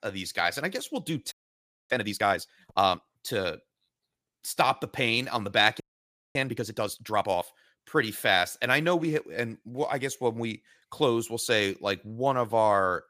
of these guys and i guess we'll do 10 of these guys um, to stop the pain on the back end because it does drop off pretty fast and I know we hit and I guess when we close we'll say like one of our